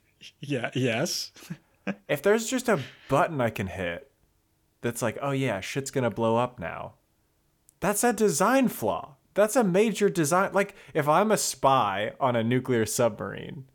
Yeah, yes. if there's just a button I can hit that's like, "Oh yeah, shit's going to blow up now." That's a design flaw. That's a major design like if I'm a spy on a nuclear submarine